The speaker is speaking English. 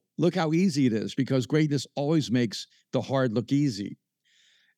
look how easy it is, because greatness always makes the hard look easy.